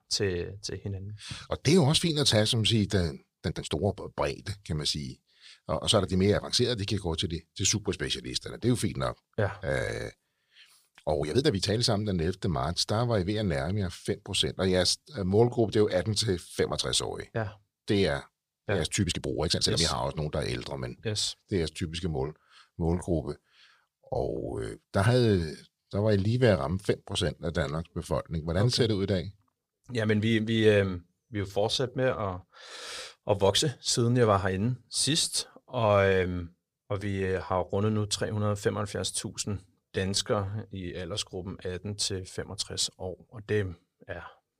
til, til hinanden. Og det er jo også fint at tage, som siger, den, den, den store bredde, kan man sige. Og, og så er der de mere avancerede, de kan gå til de til superspecialisterne. Det er jo fint nok. Ja. Øh, og jeg ved, da vi talte sammen den 11. marts, der var I ved at nærme jer 5%. Og jeres målgruppe, det er jo 18-65 årige. Ja. Det er Ja. Det er brugere, typiske sandt? Bruger, selvom vi yes. har også nogen, der er ældre, men yes. det er deres typiske mål, målgruppe. Og øh, der, havde, der var I lige ved at ramme 5% af Danmarks befolkning. Hvordan okay. ser det ud i dag? Jamen, vi, vi har øh, vi fortsat med at, at vokse, siden jeg var herinde sidst, og, øh, og vi har rundet nu 375.000 danskere i aldersgruppen 18-65 til år, og det er